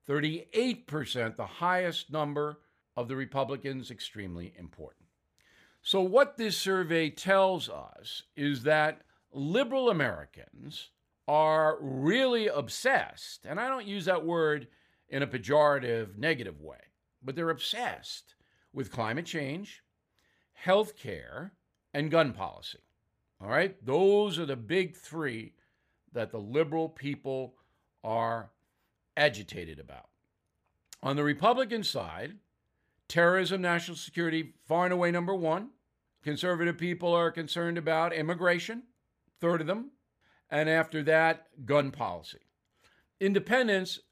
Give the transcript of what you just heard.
38%, the highest number of the Republicans, extremely important. So, what this survey tells us is that liberal Americans are really obsessed, and I don't use that word in a pejorative, negative way, but they're obsessed with climate change, health care, and gun policy all right, those are the big three that the liberal people are agitated about. on the republican side, terrorism, national security, far and away number one. conservative people are concerned about immigration, third of them, and after that, gun policy. independents